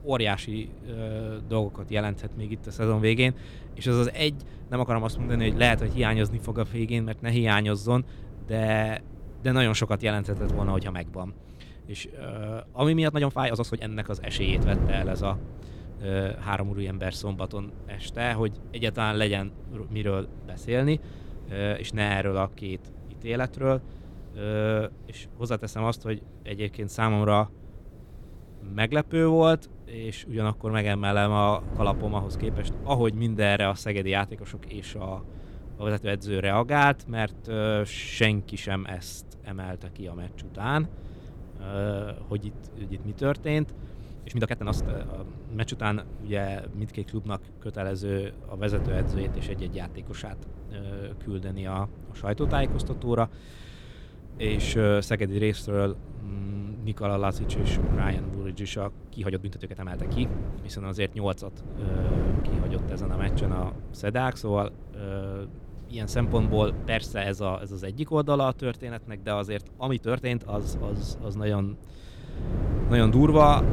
óriási uh, dolgokat jelenthet még itt a szezon végén. És az az egy, nem akarom azt mondani, hogy lehet, hogy hiányozni fog a végén, mert ne hiányozzon, de de nagyon sokat jelenthetett volna, hogyha megvan. És uh, ami miatt nagyon fáj, az az, hogy ennek az esélyét vette el ez a uh, három új ember szombaton este, hogy egyáltalán legyen miről beszélni. Uh, és ne erről a két ítéletről. Uh, és hozzáteszem azt, hogy egyébként számomra meglepő volt, és ugyanakkor megemelem a kalapom ahhoz képest, ahogy mindenre a Szegedi Játékosok és a, a vezetőedző reagált, mert uh, senki sem ezt emelte ki a meccs után, uh, hogy, itt, hogy itt mi történt és mind a ketten azt a meccs után ugye mindkét klubnak kötelező a vezetőedzőjét és egy-egy játékosát küldeni a, a sajtótájékoztatóra, és Szegedi részről Nikola Lazic és Ryan Woolridge is a kihagyott büntetőket emelte ki, hiszen azért nyolcat kihagyott ezen a meccsen a Szedák, szóval ilyen szempontból persze ez, a, ez az egyik oldala a történetnek, de azért ami történt, az, az, az nagyon nagyon durva.